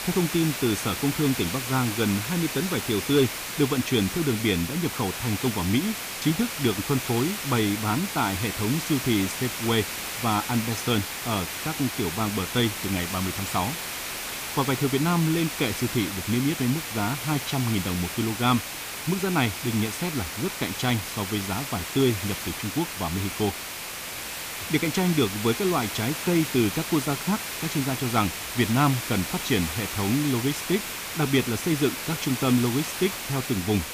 Theo thông tin từ Sở Công Thương tỉnh Bắc Giang, gần 20 tấn vải thiều tươi được vận chuyển theo đường biển đã nhập khẩu thành công vào Mỹ, chính thức được phân phối bày bán tại hệ thống siêu thị Safeway và Albertson ở các tiểu bang bờ Tây từ ngày 30 tháng 6. Quả vải thiều Việt Nam lên kệ siêu thị được niêm yết với mức giá 200.000 đồng một kg. Mức giá này được nhận xét là rất cạnh tranh so với giá vải tươi nhập từ Trung Quốc và Mexico. Để cạnh tranh được với các loại trái cây từ các quốc gia khác, các chuyên gia cho rằng Việt Nam cần phát triển hệ thống logistics, đặc biệt là xây dựng các trung tâm logistics theo từng vùng.